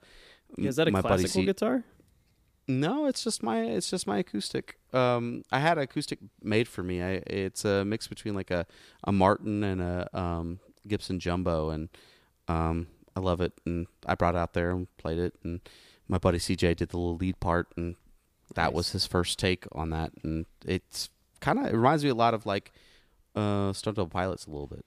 m- yeah, is that a my classical C- guitar? No, it's just my, it's just my acoustic. Um, I had an acoustic made for me. I, it's a mix between like a, a Martin and a, um, Gibson jumbo. And, um, I love it. And I brought it out there and played it. And, my buddy cj did the little lead part and that nice. was his first take on that and it's kind of it reminds me a lot of like uh stunt pilots a little bit